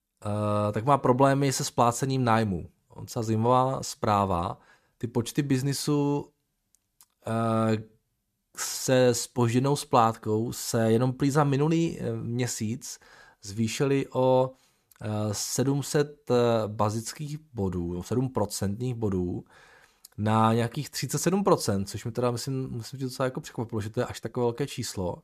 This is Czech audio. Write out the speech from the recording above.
Tak má problémy se splácením nájmu. On se zimová zpráva. Ty počty biznisu se spožděnou splátkou se jenom plí za minulý měsíc zvýšily o 700 bazických bodů, 7% bodů na nějakých 37%, což mi teda, myslím, myslím že to se jako překvapilo, že to je až takové velké číslo.